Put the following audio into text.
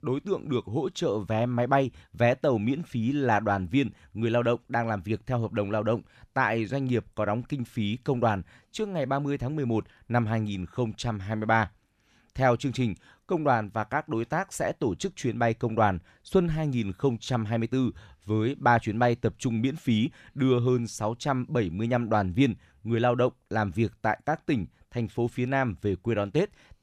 đối tượng được hỗ trợ vé máy bay, vé tàu miễn phí là đoàn viên, người lao động đang làm việc theo hợp đồng lao động tại doanh nghiệp có đóng kinh phí công đoàn trước ngày 30 tháng 11 năm 2023. Theo chương trình Công đoàn và các đối tác sẽ tổ chức chuyến bay công đoàn xuân 2024 với 3 chuyến bay tập trung miễn phí đưa hơn 675 đoàn viên người lao động làm việc tại các tỉnh thành phố phía Nam về quê đón Tết